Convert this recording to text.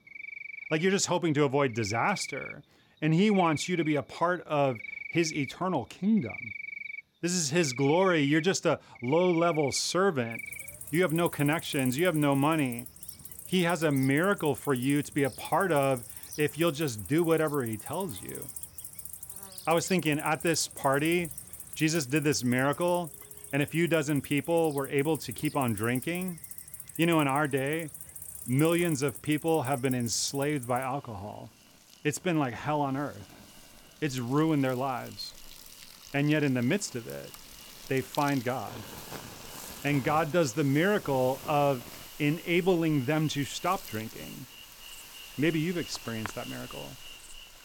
Like you're just hoping to avoid disaster, and he wants you to be a part of his eternal kingdom. This is his glory. You're just a low level servant, you have no connections, you have no money. He has a miracle for you to be a part of if you'll just do whatever He tells you. I was thinking at this party, Jesus did this miracle, and a few dozen people were able to keep on drinking. You know, in our day, millions of people have been enslaved by alcohol. It's been like hell on earth, it's ruined their lives. And yet, in the midst of it, they find God. And God does the miracle of. Enabling them to stop drinking. Maybe you've experienced that miracle.